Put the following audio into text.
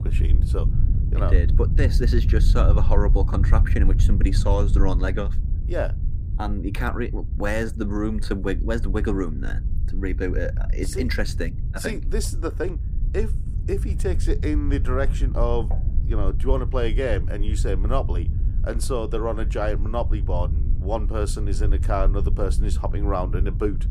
machine. So you know. It did, but this this is just sort of a horrible contraption in which somebody saws their own leg off. Yeah, and you can't read. Where's the room to wig- Where's the wiggle room there to reboot it? It's see, interesting. I see, think this is the thing. If if he takes it in the direction of you know, do you want to play a game? And you say Monopoly. And so they're on a giant monopoly board, and one person is in a car, another person is hopping around in a boot